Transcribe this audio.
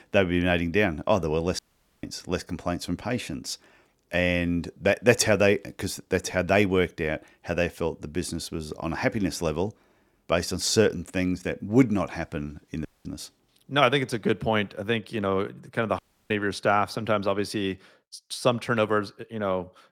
they would be noting down. Oh, there were less complaints, less complaints from patients, and that, that's how they, because that's how they worked out how they felt the business was on a happiness level, based on certain things that would not happen in the business. No, I think it's a good point. I think you know, kind of the harmony of your staff. Sometimes, obviously, some turnovers. You know,